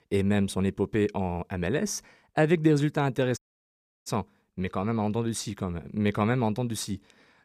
et même son épopée en MLS avec des résultats intéressants. Mais quand même en temps de scie en